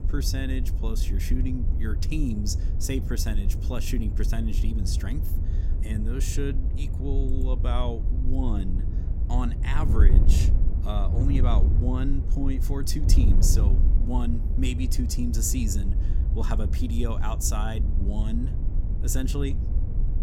percentage plus your shooting, your team's save percentage plus shooting percentage, even strength, and those should equal about one on average. uh, Only about one point four two teams. So one, maybe two teams a season will have a PDO outside one. Essentially,